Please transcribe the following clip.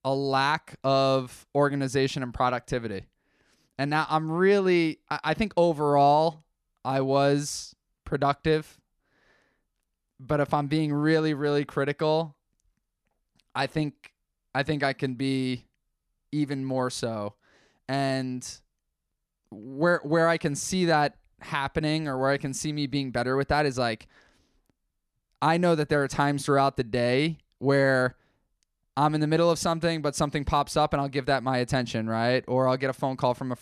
a lack of organization and productivity and now i'm really i think overall i was productive but if i'm being really really critical i think i think i can be even more so and where where I can see that happening, or where I can see me being better with that, is like I know that there are times throughout the day where I'm in the middle of something, but something pops up, and I'll give that my attention, right? Or I'll get a phone call from a